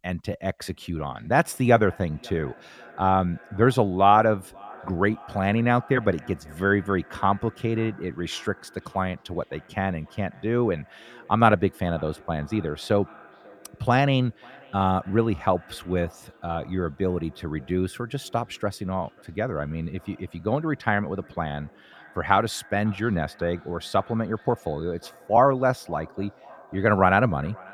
and to execute on that's the other thing too um there's a lot of great planning out there, but it gets very, very complicated. It restricts the client to what they can and can't do. And I'm not a big fan of those plans either. So planning uh really helps with uh, your ability to reduce or just stop stressing all together. I mean, if you if you go into retirement with a plan for how to spend your nest egg or supplement your portfolio, it's far less likely you're gonna run out of money.